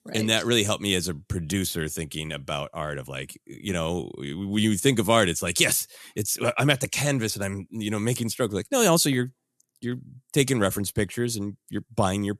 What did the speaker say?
and that really helped me as a producer thinking about art. Of like, you know, when you think of art, it's like, yes, it's. I'm at the canvas, and I'm you know making strokes. Like, no, also you're you're taking reference pictures, and you're buying your